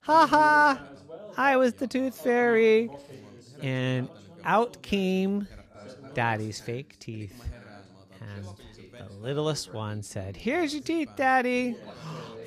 Ha ha, I was the tooth fairy. And out came daddy's fake teeth. And... The littlest one said, Here's your teeth, Daddy.